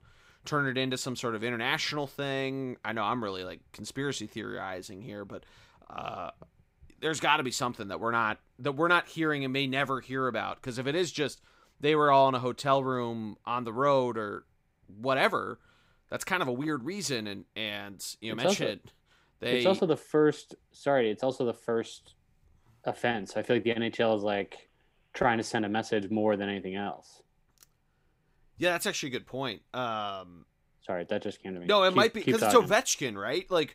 turn it into some sort of international thing? I know I'm really like conspiracy theorizing here, but uh there's got to be something that we're not that we're not hearing and may never hear about because if it is just they were all in a hotel room on the road or whatever. That's kind of a weird reason, and and you know, mentioned it. They... It's also the first. Sorry, it's also the first offense. I feel like the NHL is like trying to send a message more than anything else. Yeah, that's actually a good point. Um, sorry, that just came to me. No, it keep, might be because it's Ovechkin, right? Like